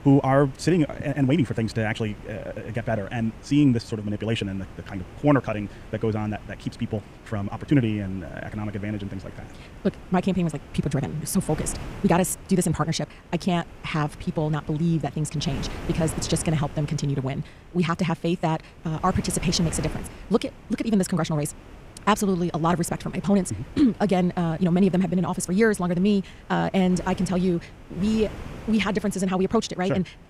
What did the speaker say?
who are sitting and, and waiting for things to actually uh, get better and seeing this sort of manipulation and the, the kind of corner cutting that goes on that that keeps people, from opportunity and uh, economic advantage and things like that. Look, my campaign was like people-driven. It was so focused. We got to do this in partnership. I can't have people not believe that things can change because it's just going to help them continue to win. We have to have faith that uh, our participation makes a difference. Look at look at even this congressional race. Absolutely, a lot of respect for my opponents. Mm-hmm. Again, uh, you know, many of them have been in office for years, longer than me, uh, and I can tell you, we we had differences in how we approached it, right? Sure. And